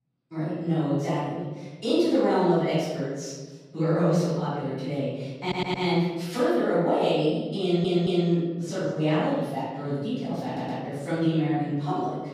Right. No, exactly. Into the realm of experts who are oh so popular today and further away in the sort of reality factor or the detail factor from the American public.